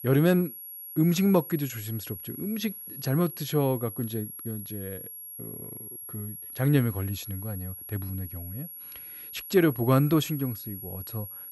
여름엔 음식 먹기도 조심스럽죠. 음식 잘못 드셔 갖고 이제 이제 어, 그 장염에 걸리시는 거 아니에요? 대부분의 경우에 식재료 보관도 신경 쓰이고